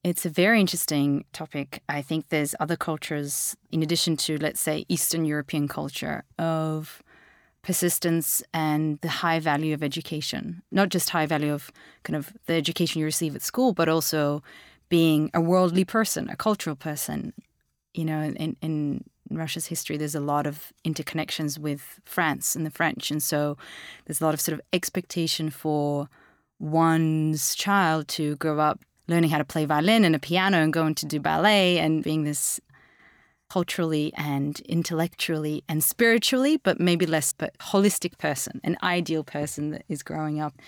it's a very interesting topic i think there's other cultures in addition to let's say eastern european culture of persistence and the high value of education not just high value of kind of the education you receive at school but also being a worldly person a cultural person you know in in Russia's history there's a lot of interconnections with France and the French and so there's a lot of sort of expectation for one's child to grow up learning how to play violin and a piano and going to do ballet and being this culturally and intellectually and spiritually, but maybe less, but holistic person, an ideal person that is growing up.